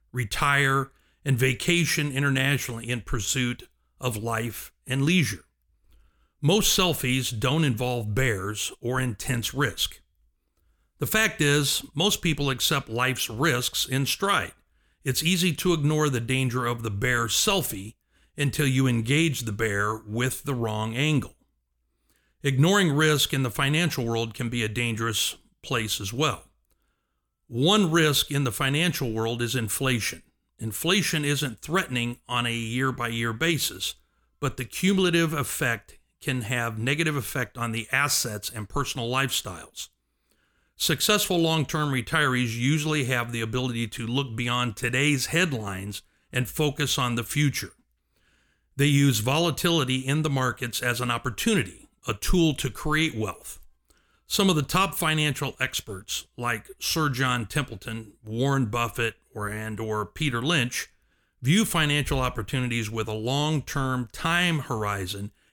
retire, and vacation internationally in pursuit of life and leisure. Most selfies don't involve bears or intense risk. The fact is, most people accept life's risks in stride. It's easy to ignore the danger of the bear selfie until you engage the bear with the wrong angle. Ignoring risk in the financial world can be a dangerous place as well. One risk in the financial world is inflation. Inflation isn't threatening on a year by year basis, but the cumulative effect can have negative effect on the assets and personal lifestyles. Successful long-term retirees usually have the ability to look beyond today's headlines and focus on the future. They use volatility in the markets as an opportunity, a tool to create wealth. Some of the top financial experts, like Sir John Templeton, Warren Buffett, or and/or Peter Lynch, view financial opportunities with a long-term time horizon,